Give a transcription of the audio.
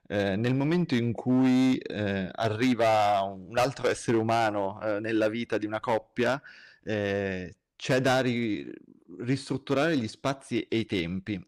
eh, nel momento in cui eh, arriva un altro essere umano eh, nella vita di una coppia eh, c'è da ri, ristrutturare gli spazi e i tempi